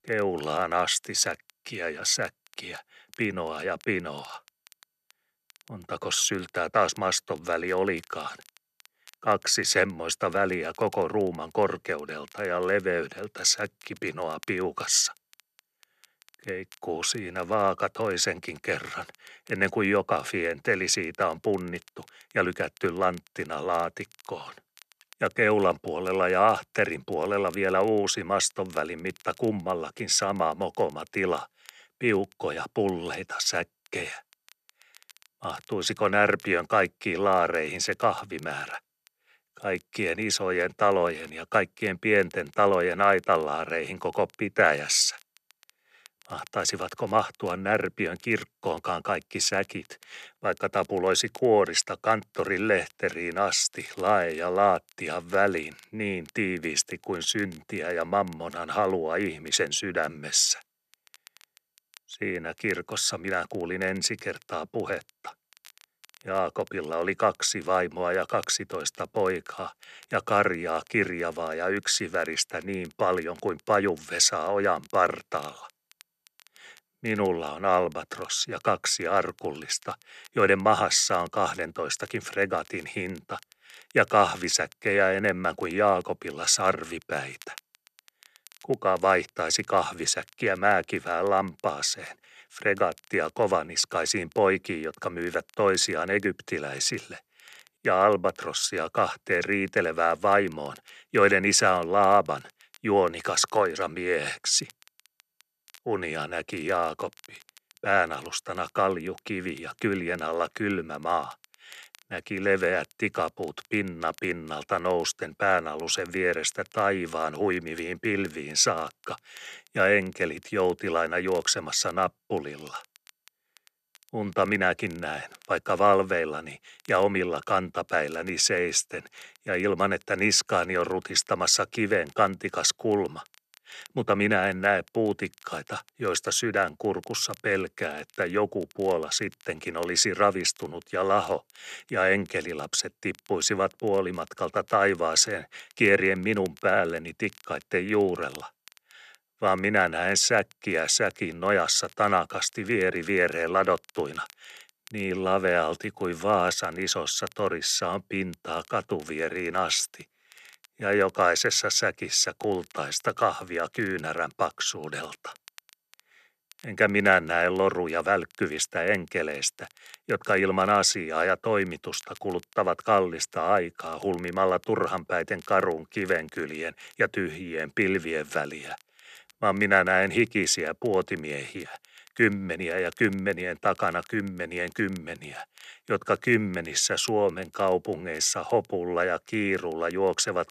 Keulaan asti säkkiä ja säkkiä, pinoa ja pinoa. Montako syltää taas maston väli olikaan. Kaksi semmoista väliä koko ruuman korkeudelta ja leveydeltä säkkipinoa piukassa. Keikkuu siinä vaaka toisenkin kerran, ennen kuin joka fienteli siitä on punnittu ja lykätty lanttina laatikkoon. Ja keulan puolella ja ahterin puolella vielä uusi maston välin mitta kummallakin sama mokomatila, tila, piukkoja pulleita säkkejä. Mahtuisiko Närpion kaikkiin laareihin se kahvimäärä? Kaikkien isojen talojen ja kaikkien pienten talojen aitalaareihin koko pitäjässä? Mahtaisivatko mahtua närpiön kirkkoonkaan kaikki säkit, vaikka tapuloisi kuorista kanttorin lehteriin asti lae ja laattia väliin niin tiiviisti kuin syntiä ja mammonan halua ihmisen sydämessä. Siinä kirkossa minä kuulin ensi kertaa puhetta. Jaakopilla oli kaksi vaimoa ja kaksitoista poikaa ja karjaa kirjavaa ja yksiväristä niin paljon kuin pajuvesaa ojan partaalla. Minulla on Albatros ja kaksi arkullista, joiden mahassa on kahdentoistakin fregatin hinta ja kahvisäkkejä enemmän kuin jaakopilla sarvipäitä. Kuka vaihtaisi kahvisäkkiä määkivään lampaaseen, fregattia kovaniskaisiin poikiin, jotka myyvät toisiaan egyptiläisille, ja Albatrossia kahteen riitelevään vaimoon, joiden isä on Laaban, juonikas koira mieheksi unia näki Jaakoppi. Päänalustana kalju kivi ja kyljen alla kylmä maa. Näki leveät tikapuut pinna pinnalta nousten päänalusen vierestä taivaan huimiviin pilviin saakka ja enkelit joutilaina juoksemassa nappulilla. Unta minäkin näen, vaikka valveillani ja omilla kantapäilläni seisten ja ilman, että niskaani on rutistamassa kiven kantikas kulma mutta minä en näe puutikkaita, joista sydän kurkussa pelkää, että joku puola sittenkin olisi ravistunut ja laho, ja enkelilapset tippuisivat puolimatkalta taivaaseen kierien minun päälleni tikkaitten juurella. Vaan minä näen säkkiä säkin nojassa tanakasti vieri viereen ladottuina, niin lavealti kuin Vaasan isossa torissa on pintaa katuvieriin asti ja jokaisessa säkissä kultaista kahvia kyynärän paksuudelta. Enkä minä näe loruja välkkyvistä enkeleistä, jotka ilman asiaa ja toimitusta kuluttavat kallista aikaa hulmimalla turhanpäiten karun kivenkyljen ja tyhjien pilvien väliä. Vaan minä näen hikisiä puotimiehiä, kymmeniä ja kymmenien takana kymmenien kymmeniä, jotka kymmenissä Suomen kaupungeissa hopulla ja kiirulla juoksevat